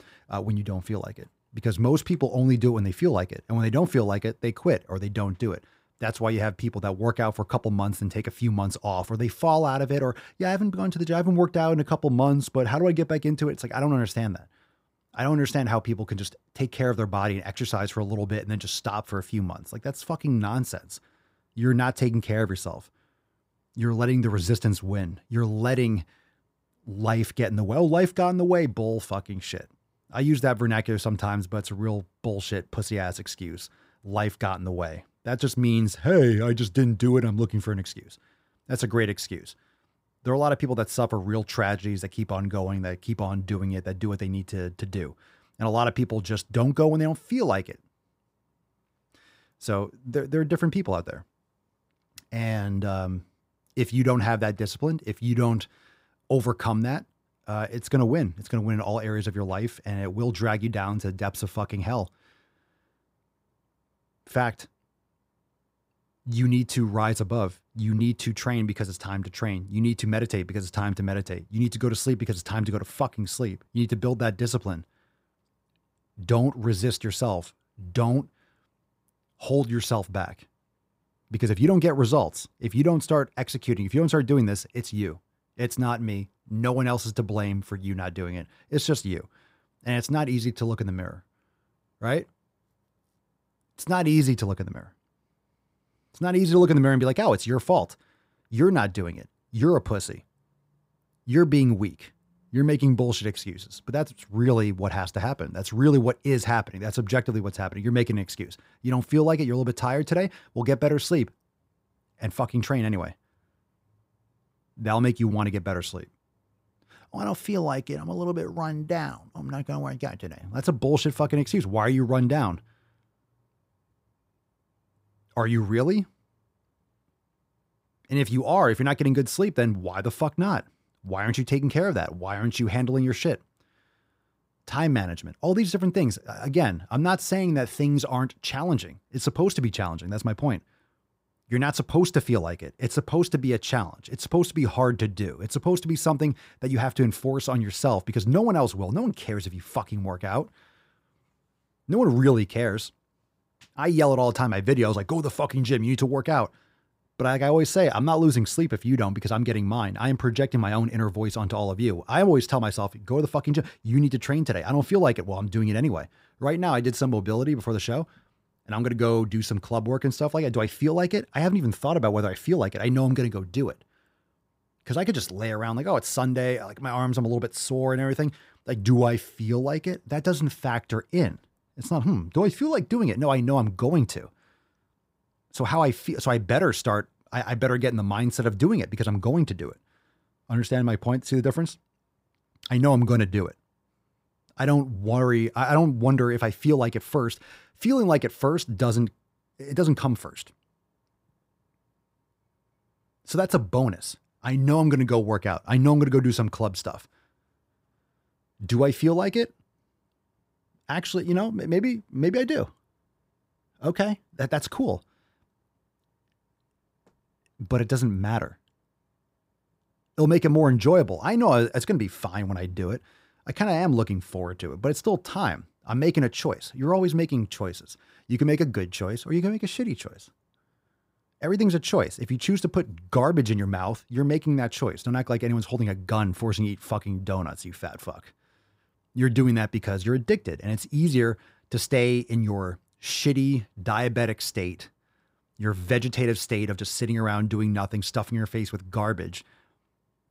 uh, when you don't feel like it. Because most people only do it when they feel like it. And when they don't feel like it, they quit or they don't do it. That's why you have people that work out for a couple months and take a few months off or they fall out of it. Or, yeah, I haven't gone to the gym. I haven't worked out in a couple months, but how do I get back into it? It's like, I don't understand that. I don't understand how people can just take care of their body and exercise for a little bit and then just stop for a few months. Like, that's fucking nonsense. You're not taking care of yourself. You're letting the resistance win. You're letting life get in the way. Oh, life got in the way. Bull fucking shit. I use that vernacular sometimes, but it's a real bullshit, pussy ass excuse. Life got in the way. That just means, hey, I just didn't do it. I'm looking for an excuse. That's a great excuse. There are a lot of people that suffer real tragedies that keep on going, that keep on doing it, that do what they need to, to do. And a lot of people just don't go when they don't feel like it. So there, there are different people out there. And, um, if you don't have that discipline, if you don't overcome that, uh, it's going to win. It's going to win in all areas of your life, and it will drag you down to the depths of fucking hell. Fact: You need to rise above. You need to train because it's time to train. You need to meditate because it's time to meditate. You need to go to sleep because it's time to go to fucking sleep. You need to build that discipline. Don't resist yourself. Don't hold yourself back. Because if you don't get results, if you don't start executing, if you don't start doing this, it's you. It's not me. No one else is to blame for you not doing it. It's just you. And it's not easy to look in the mirror, right? It's not easy to look in the mirror. It's not easy to look in the mirror and be like, oh, it's your fault. You're not doing it. You're a pussy. You're being weak you're making bullshit excuses but that's really what has to happen that's really what is happening that's objectively what's happening you're making an excuse you don't feel like it you're a little bit tired today we'll get better sleep and fucking train anyway that'll make you want to get better sleep oh i don't feel like it i'm a little bit run down i'm not going to work out today that's a bullshit fucking excuse why are you run down are you really and if you are if you're not getting good sleep then why the fuck not why aren't you taking care of that why aren't you handling your shit time management all these different things again i'm not saying that things aren't challenging it's supposed to be challenging that's my point you're not supposed to feel like it it's supposed to be a challenge it's supposed to be hard to do it's supposed to be something that you have to enforce on yourself because no one else will no one cares if you fucking work out no one really cares i yell at all the time my videos like go to the fucking gym you need to work out but like I always say, I'm not losing sleep if you don't, because I'm getting mine. I am projecting my own inner voice onto all of you. I always tell myself, go to the fucking gym. You need to train today. I don't feel like it. Well, I'm doing it anyway. Right now I did some mobility before the show and I'm gonna go do some club work and stuff like that. Do I feel like it? I haven't even thought about whether I feel like it. I know I'm gonna go do it. Cause I could just lay around like, oh, it's Sunday. Like my arms, I'm a little bit sore and everything. Like, do I feel like it? That doesn't factor in. It's not, hmm, do I feel like doing it? No, I know I'm going to so how i feel so i better start I, I better get in the mindset of doing it because i'm going to do it understand my point see the difference i know i'm going to do it i don't worry i don't wonder if i feel like it first feeling like it first doesn't it doesn't come first so that's a bonus i know i'm going to go work out i know i'm going to go do some club stuff do i feel like it actually you know maybe maybe i do okay that, that's cool but it doesn't matter. It'll make it more enjoyable. I know it's going to be fine when I do it. I kind of am looking forward to it, but it's still time. I'm making a choice. You're always making choices. You can make a good choice or you can make a shitty choice. Everything's a choice. If you choose to put garbage in your mouth, you're making that choice. Don't act like anyone's holding a gun, forcing you to eat fucking donuts, you fat fuck. You're doing that because you're addicted, and it's easier to stay in your shitty, diabetic state. Your vegetative state of just sitting around doing nothing, stuffing your face with garbage,